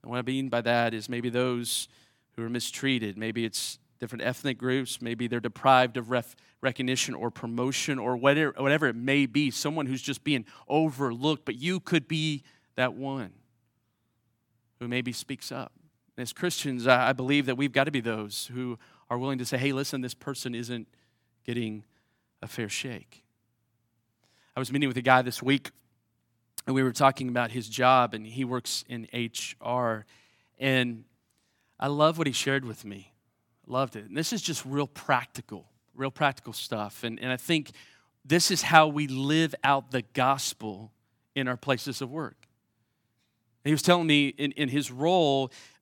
And what I mean by that is maybe those who are mistreated. Maybe it's different ethnic groups. Maybe they're deprived of ref recognition or promotion or whatever it may be. Someone who's just being overlooked. But you could be that one who maybe speaks up. And as Christians, I believe that we've got to be those who are willing to say, hey, listen, this person isn't getting a fair shake. I was meeting with a guy this week. And we were talking about his job, and he works in HR. And I love what he shared with me. Loved it. And this is just real practical, real practical stuff. And, and I think this is how we live out the gospel in our places of work. And he was telling me in, in his role